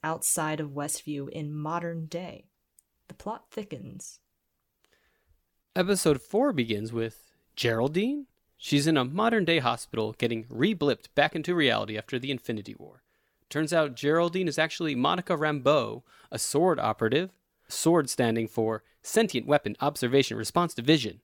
outside of Westview in modern day. The plot thickens. Episode 4 begins with Geraldine? She's in a modern day hospital getting re blipped back into reality after the Infinity War. Turns out Geraldine is actually Monica Rambeau, a sword operative. SWORD standing for Sentient Weapon Observation Response Division.